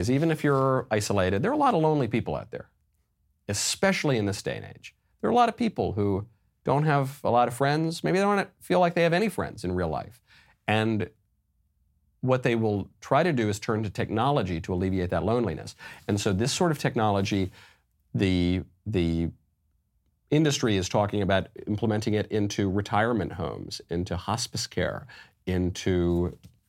even if you're isolated, there are a lot of lonely people out there, especially in this day and age. There are a lot of people who don't have a lot of friends. Maybe they don't feel like they have any friends in real life, and what they will try to do is turn to technology to alleviate that loneliness. And so this sort of technology the the industry is talking about implementing it into retirement homes, into hospice care, into